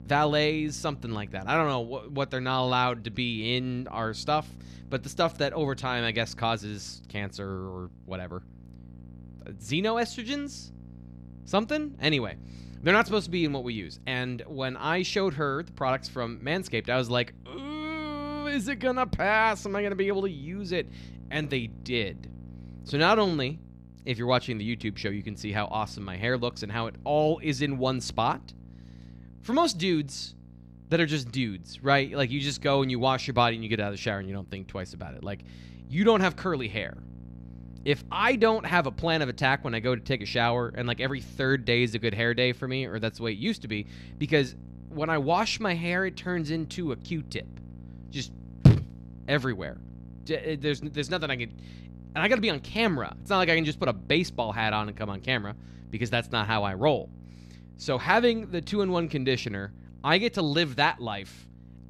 valets, something like that. I don't know what, what they're not allowed to be in our stuff, but the stuff that over time, I guess, causes cancer or whatever. Xenoestrogens? Something? Anyway, they're not supposed to be in what we use. And when I showed her the products from Manscaped, I was like, ooh, is it going to pass? Am I going to be able to use it? And they did. So, not only if you're watching the YouTube show, you can see how awesome my hair looks and how it all is in one spot. For most dudes that are just dudes, right? Like, you just go and you wash your body and you get out of the shower and you don't think twice about it. Like, you don't have curly hair. If I don't have a plan of attack when I go to take a shower and like every third day is a good hair day for me or that's the way it used to be because when I wash my hair, it turns into a Q-tip just everywhere. There's, there's nothing I can... And I got to be on camera. It's not like I can just put a baseball hat on and come on camera because that's not how I roll. So having the two-in-one conditioner, I get to live that life